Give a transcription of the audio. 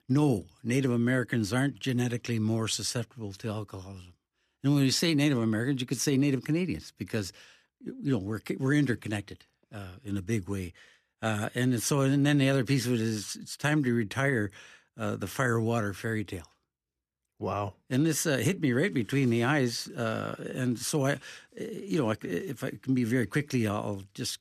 "No, Native Americans aren't genetically more susceptible to alcoholism. And when you say Native Americans, you could say Native Canadians because you know we're we're interconnected uh, in a big way. Uh, and so, and then the other piece of it is it's time to retire uh, the fire water fairy tale. Wow. And this uh, hit me right between the eyes. Uh, and so, I, you know, if I can be very quickly, I'll just